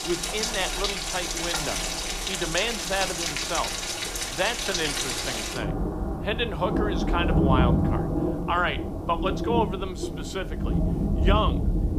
within that little tight window. He demands that of himself. That's an interesting thing. Hendon Hooker is kind of a wild card. All right, but let's go over them specifically. Young,